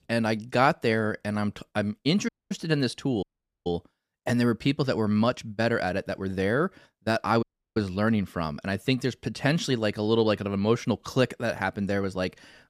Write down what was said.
And I got there, and I'm t- I'm interested in this tool, and there were people that were much better at it that were there that I was learning from, and I think there's potentially like a little like an emotional click that happened there was like.